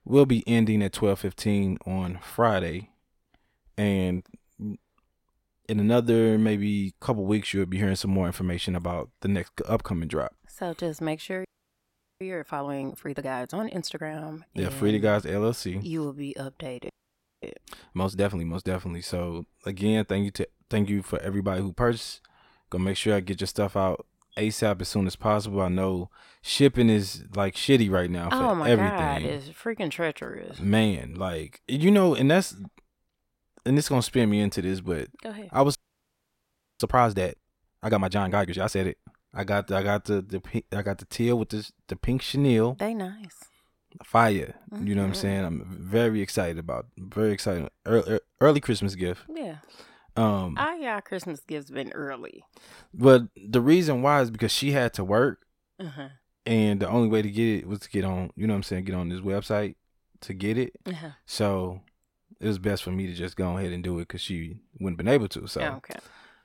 will be ending at twelve fifteen on Friday. And in another maybe couple of weeks you'll be hearing some more information about the next upcoming drop. So just make sure you're following Free the Guides on Instagram. Yeah, Free The Guides L L C. You will be updated. Most definitely, most definitely. So again, thank you to thank you for everybody who purchased. Gonna make sure I get your stuff out ASAP as soon as possible. I know shipping is like shitty right now for oh my everything. Oh it's freaking treacherous. Man, like you know, and that's and it's gonna spin me into this, but I was surprised that I got my John Geigers. Yeah, I said it. I got the, I got the the I got the teal with this the pink chenille. They nice. Fire! Okay. You know what I'm saying? I'm very excited about very excited early, early Christmas gift. Yeah. Um oh yeah. Christmas gifts been early, but the reason why is because she had to work, uh-huh. and the only way to get it was to get on. You know what I'm saying? Get on this website to get it. Uh-huh. So it was best for me to just go ahead and do it because she wouldn't been able to. So okay.